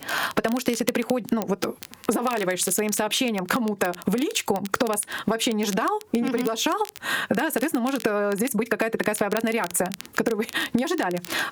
Потому что если ты приходишь, ну вот заваливаешься своим сообщением кому-то в личку, кто вас вообще не ждал и не mm-hmm. приглашал, да, соответственно, может э, здесь быть какая-то такая своеобразная реакция, которую вы не ожидали.